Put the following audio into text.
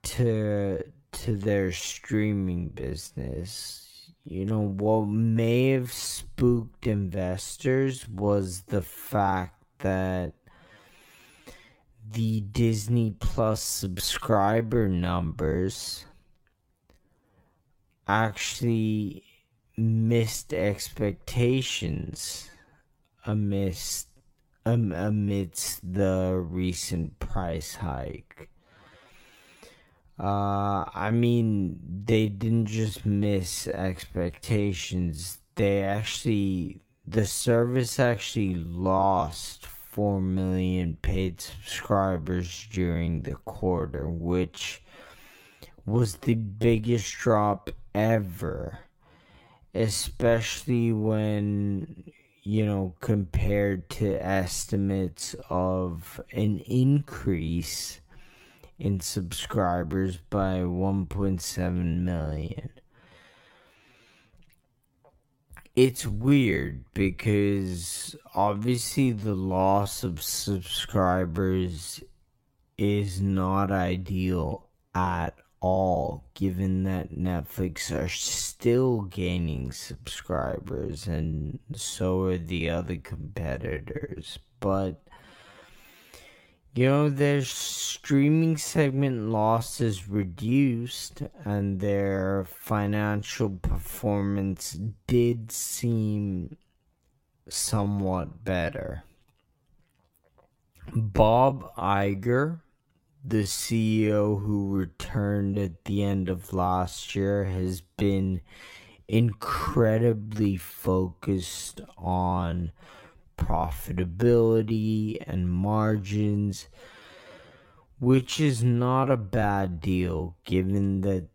to, to their streaming business, you know what may have spooked investors was the fact that the Disney Plus subscriber numbers actually missed expectations amidst amidst the recent price hike. Uh, I mean, they didn't just miss expectations; they actually the service actually lost four million paid subscribers during the quarter, which was the biggest drop ever. Especially when you know, compared to estimates of an increase in subscribers by 1.7 million, it's weird because obviously the loss of subscribers is not ideal at all, given that Netflix are still gaining subscribers and so are the other competitors. But you know, their streaming segment losses reduced and their financial performance did seem somewhat better. Bob Iger. The CEO who returned at the end of last year has been incredibly focused on profitability and margins, which is not a bad deal given that